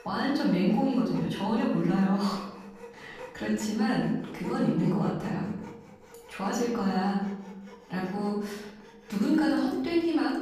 완전 맹꽁이거든요. 전혀 몰라요. 그렇지만, 그건 있는 것 같아요. 좋아질 거야. 라고, 누군가는 헛된 희망?